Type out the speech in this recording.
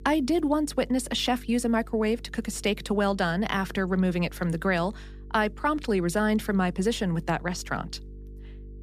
i did once witness a chef use a microwave to cook a steak to well done after removing it from the grill i promptly resigned from my position with that restaurant